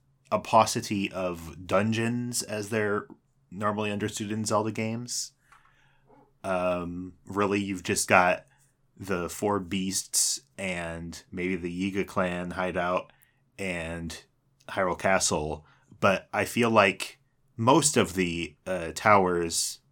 a paucity of dungeons as they're normally understood in Zelda games. Um, really, you've just got the four beasts and maybe the Yiga clan hideout and Hyrule Castle. But I feel like most of the uh, towers,